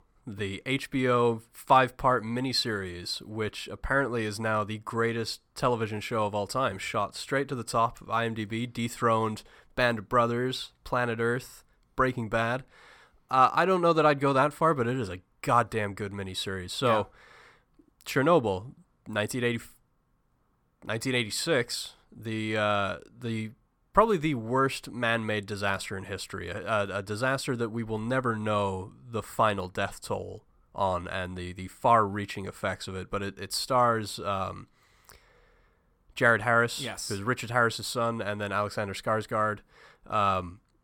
the HBO five-part miniseries, which apparently is now the greatest television show of all time, shot straight to the top of IMDb, dethroned Band of Brothers, Planet Earth, Breaking Bad. Uh, I don't know that I'd go that far, but it is a goddamn good miniseries. So yeah. Chernobyl, 1980, 1986, the... Uh, the Probably the worst man-made disaster in history—a a disaster that we will never know the final death toll on and the the far-reaching effects of it. But it, it stars um, Jared Harris, yes. who's Richard Harris's son, and then Alexander Skarsgård. Um,